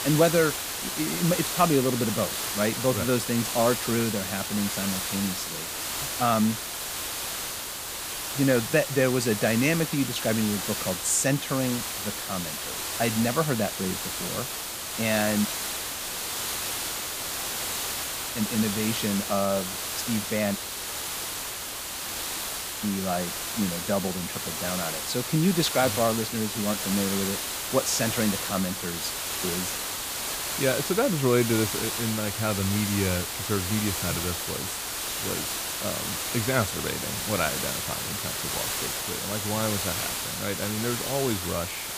and whether it's probably a little bit of both, right? Both right. of those things are true, they're happening simultaneously. Um, you know, that there was a dynamic that you described in your book called Centering the Commenters. I'd never heard that phrase before, and an innovation of Steve Bannon, he like, you know, doubled and tripled down on it. So can you describe for our listeners who aren't familiar with it what centering the commenters is? Yeah. So that is related to this in like how the media conservative media side of this was was um, exacerbating what i identified in council bluffs basically and like why was that happening right i mean there's always rush